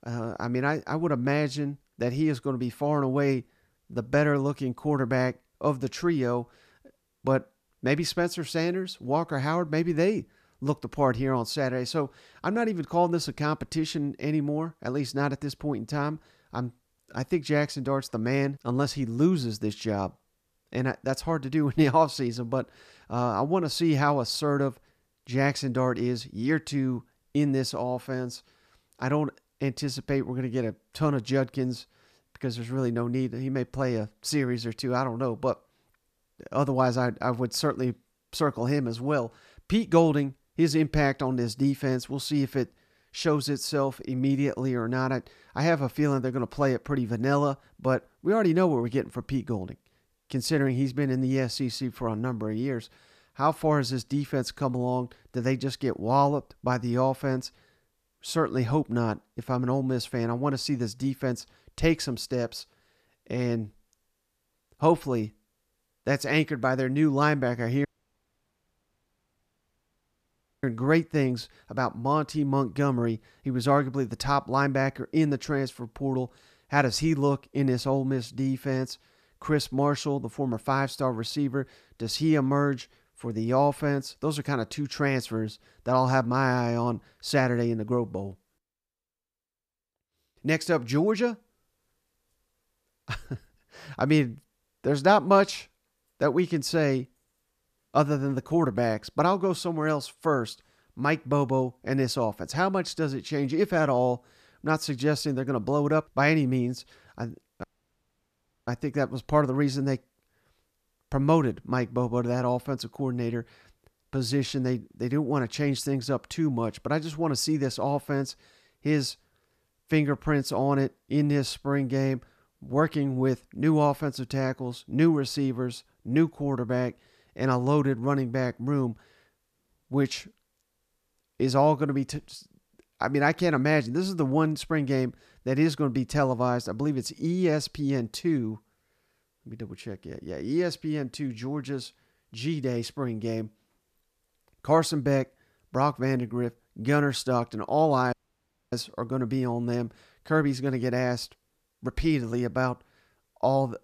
Uh, I mean, I, I would imagine that he is going to be far and away the better looking quarterback of the trio but maybe spencer sanders walker howard maybe they looked the part here on saturday so i'm not even calling this a competition anymore at least not at this point in time i am i think jackson dart's the man unless he loses this job and I, that's hard to do in the offseason but uh, i want to see how assertive jackson dart is year two in this offense i don't anticipate we're going to get a ton of judkins because there's really no need. He may play a series or two. I don't know. But otherwise, I'd, I would certainly circle him as well. Pete Golding, his impact on this defense, we'll see if it shows itself immediately or not. I, I have a feeling they're going to play it pretty vanilla, but we already know what we're getting for Pete Golding, considering he's been in the SEC for a number of years. How far has this defense come along? Did they just get walloped by the offense? Certainly hope not. If I'm an old Miss fan, I want to see this defense take some steps, and hopefully that's anchored by their new linebacker hearing great things about Monty Montgomery. He was arguably the top linebacker in the transfer portal. How does he look in this Ole Miss defense? Chris Marshall, the former five-star receiver, does he emerge for the offense? Those are kind of two transfers that I'll have my eye on Saturday in the Grove Bowl. Next up, Georgia. I mean... There's not much that we can say other than the quarterbacks, but I'll go somewhere else first. Mike Bobo and this offense. How much does it change, if at all? I'm not suggesting they're going to blow it up by any means. I, I think that was part of the reason they promoted Mike Bobo to that offensive coordinator position. They, they didn't want to change things up too much, but I just want to see this offense, his fingerprints on it in this spring game. Working with new offensive tackles, new receivers, new quarterback, and a loaded running back room, which is all going to be. T- I mean, I can't imagine. This is the one spring game that is going to be televised. I believe it's ESPN 2. Let me double check it. Yeah, ESPN 2, Georgia's G Day spring game. Carson Beck, Brock Vandegrift, Gunnar and all eyes are going to be on them. Kirby's going to get asked repeatedly about. All